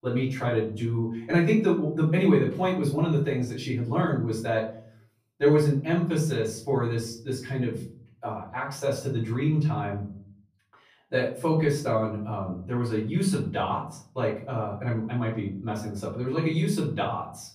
let me try to do and i think the, the anyway the point was one of the things that she had learned was that there was an emphasis for this this kind of uh access to the dream time that focused on um, there was a use of dots like uh, and I'm, i might be messing this up but there was like a use of dots